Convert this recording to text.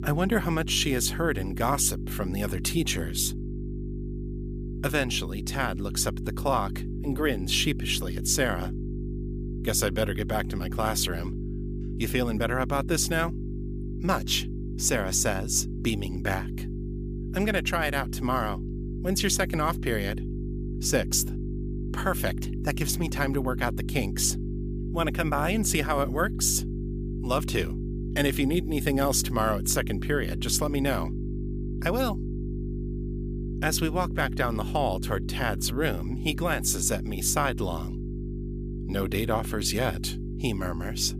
I wonder how much she has heard in gossip from the other teachers. Eventually, Tad looks up at the clock and grins sheepishly at Sarah. Guess I'd better get back to my classroom. You feeling better about this now? Much, Sarah says, beaming back. I'm going to try it out tomorrow. When's your second off period? Sixth. Perfect. That gives me time to work out the kinks. Want to come by and see how it works? Love to. And if you need anything else tomorrow at second period, just let me know. I will. As we walk back down the hall toward Tad's room, he glances at me sidelong. No date offers yet, he murmurs.